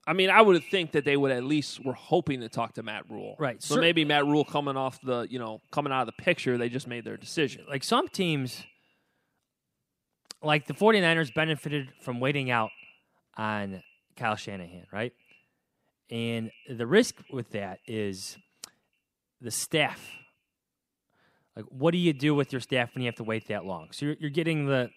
I mean, I would think that they would at least were hoping to talk to Matt Rule. Right. So maybe Matt Rule coming off the, you know, coming out of the picture, they just made their decision. Like some teams, like the 49ers benefited from waiting out on Kyle Shanahan, right? And the risk with that is the staff. Like, what do you do with your staff when you have to wait that long? So you're you're getting